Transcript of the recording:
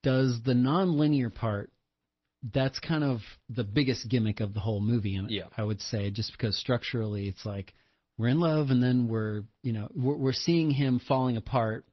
does the nonlinear part that's kind of the biggest gimmick of the whole movie and yeah. i would say just because structurally it's like we're in love and then we're you know we're, we're seeing him falling apart